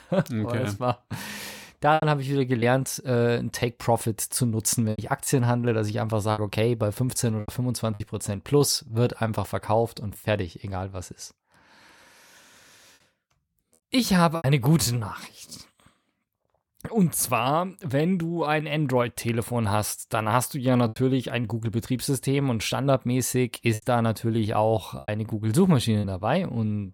Okay. Daran habe ich wieder gelernt, äh, einen Take Profit zu nutzen, wenn ich Aktien handle, dass ich einfach sage: Okay, bei 15 oder 25 Prozent plus wird einfach verkauft und fertig, egal was ist. Ich habe eine gute Nachricht und zwar wenn du ein Android Telefon hast dann hast du ja natürlich ein Google Betriebssystem und standardmäßig ist da natürlich auch eine Google Suchmaschine dabei